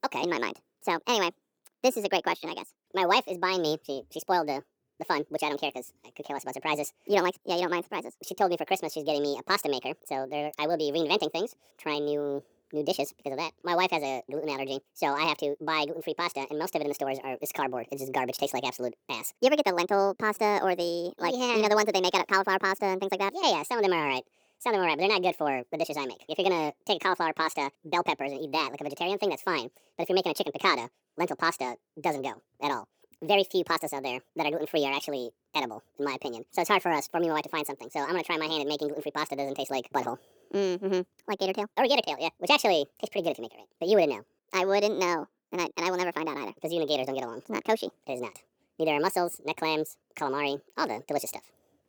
Okay. In my mind. So anyway, this is a great question, I guess. My wife is buying me. She she spoiled the the fun, which I don't care because I could care less about surprises. You don't like, yeah. You don't mind surprises. She told me for Christmas she's getting me a pasta maker, so there I will be reinventing things, trying new, new dishes because of that. My wife has a gluten allergy, so I have to buy gluten-free pasta, and most of it in the stores are is cardboard. It's just garbage. Tastes like absolute ass. Do You ever get the lentil pasta or the like? Yeah. you know the ones that they make out of cauliflower pasta and things like that. Yeah, yeah, some of them are all right. Sound of them all right, but they're not good for the dishes I make. If you're going to take a cauliflower pasta, bell peppers, and eat that like a vegetarian thing, that's fine. But if you're making a chicken piccata, lentil pasta doesn't go at all. Very few pastas out there that are gluten-free are actually edible, in my opinion. So it's hard for us, for me and my wife, to find something. So I'm going to try my hand at making gluten-free pasta that doesn't taste like butthole. Mm-hmm. Like gator tail? Or gator tail, yeah. Which actually... Tastes pretty good if you make it right. But you wouldn't know. I wouldn't know. And I and I will never find out either. Because you and the gators don't get along. It's not koshi. It is not. Neither are mussels, neck clams, calamari, all the delicious stuff.